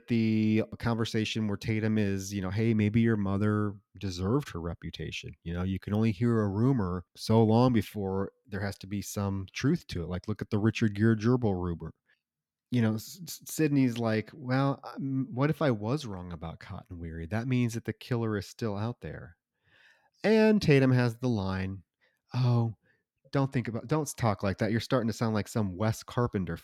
the conversation where Tatum is, you know, hey, maybe your mother deserved her reputation. You know, you can only hear a rumor so long before there has to be some truth to it. Like, look at the Richard Gere gerbil rubric. You know, Sidney's like, well, what if I was wrong about Cotton Weary? That means that the killer is still out there. And Tatum has the line, oh, don't think about. Don't talk like that. You're starting to sound like some Wes Carpenter